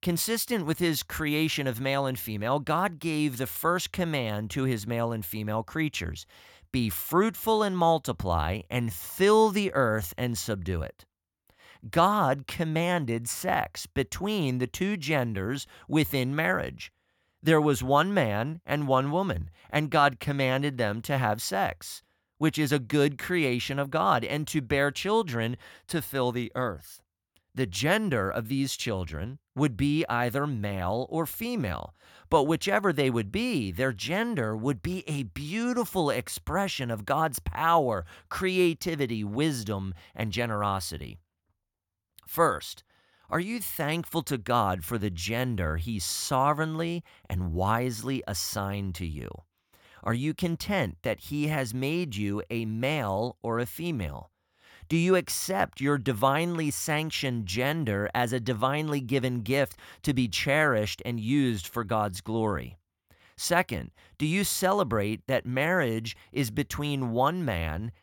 Consistent with his creation of male and female, God gave the first command to his male and female creatures be fruitful and multiply, and fill the earth and subdue it. God commanded sex between the two genders within marriage. There was one man and one woman, and God commanded them to have sex, which is a good creation of God, and to bear children to fill the earth. The gender of these children. Would be either male or female, but whichever they would be, their gender would be a beautiful expression of God's power, creativity, wisdom, and generosity. First, are you thankful to God for the gender He sovereignly and wisely assigned to you? Are you content that He has made you a male or a female? Do you accept your divinely sanctioned gender as a divinely given gift to be cherished and used for God's glory? Second, do you celebrate that marriage is between one man